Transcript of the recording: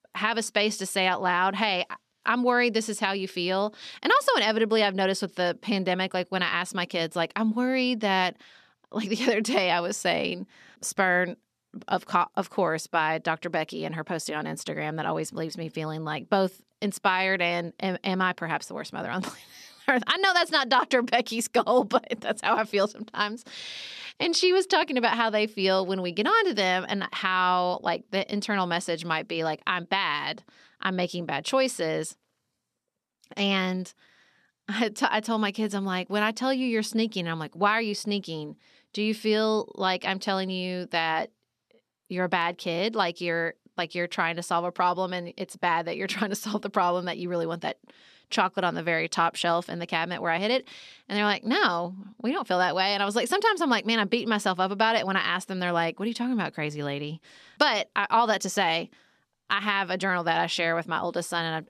have a space to say out loud hey i'm worried this is how you feel and also inevitably i've noticed with the pandemic like when i ask my kids like i'm worried that like the other day i was saying spurn of, co- of course by dr becky and her posting on instagram that always leaves me feeling like both inspired and am, am i perhaps the worst mother on the I know that's not Dr. Becky's goal but that's how I feel sometimes. And she was talking about how they feel when we get onto them and how like the internal message might be like I'm bad, I'm making bad choices. And I, t- I told my kids I'm like, when I tell you you're sneaking, I'm like, why are you sneaking? Do you feel like I'm telling you that you're a bad kid, like you're like you're trying to solve a problem and it's bad that you're trying to solve the problem that you really want that Chocolate on the very top shelf in the cabinet where I hid it, and they're like, "No, we don't feel that way." And I was like, "Sometimes I'm like, man, I'm beating myself up about it." When I ask them, they're like, "What are you talking about, crazy lady?" But I, all that to say, I have a journal that I share with my oldest son, and